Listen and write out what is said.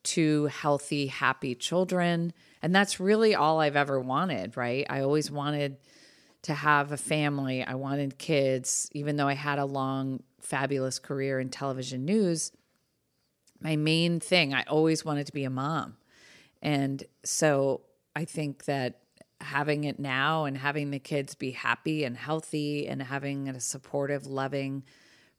two healthy, happy children. And that's really all I've ever wanted, right? I always wanted to have a family. I wanted kids, even though I had a long, fabulous career in television news. My main thing, I always wanted to be a mom. And so I think that having it now and having the kids be happy and healthy and having a supportive, loving